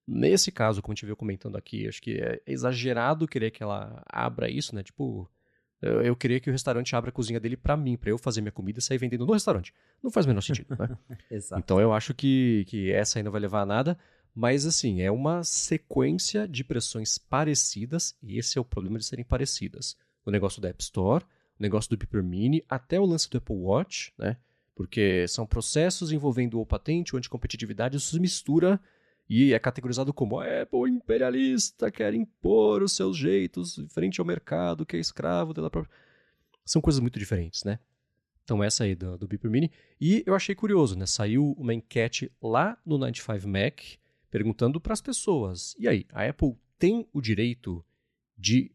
Nesse caso, como a gente viu comentando aqui, acho que é exagerado querer que ela abra isso, né? Tipo... Eu queria que o restaurante abra a cozinha dele para mim, para eu fazer minha comida e sair vendendo no restaurante. Não faz o menor sentido, né? Exato. Então eu acho que, que essa aí não vai levar a nada, mas assim, é uma sequência de pressões parecidas e esse é o problema de serem parecidas. O negócio da App Store, o negócio do Piper Mini, até o lance do Apple Watch, né? Porque são processos envolvendo o patente, o anticompetitividade, isso mistura... E é categorizado como a Apple imperialista quer impor os seus jeitos frente ao mercado que é escravo dela própria. São coisas muito diferentes, né? Então, essa aí do, do Beeper Mini. E eu achei curioso, né? Saiu uma enquete lá no 95 Mac perguntando para as pessoas: e aí, a Apple tem o direito de,